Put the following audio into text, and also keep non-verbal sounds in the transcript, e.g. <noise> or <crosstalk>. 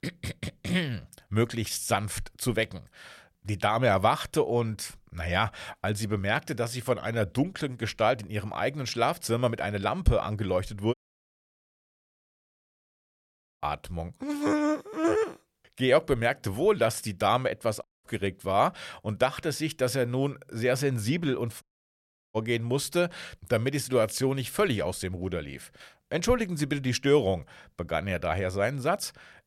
<laughs> möglichst sanft zu wecken. Die Dame erwachte und, naja, als sie bemerkte, dass sie von einer dunklen Gestalt in ihrem eigenen Schlafzimmer mit einer Lampe angeleuchtet wurde, Schnappatmung. <laughs> Georg bemerkte wohl, dass die Dame etwas aufgeregt war und dachte sich, dass er nun sehr sensibel und vorsichtig vorgehen musste, damit die Situation nicht völlig aus dem Ruder lief. Entschuldigen Sie bitte die Störung, begann er daher seinen Satz.